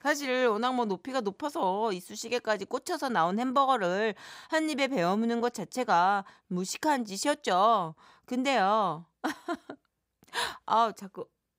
사실 워낙 뭐 높이가 높아서 이쑤시개까지 꽂혀서 나온 햄버거를 한 입에 베어무는 것 자체가 무식한 짓이었죠 근데요 아 어, 자꾸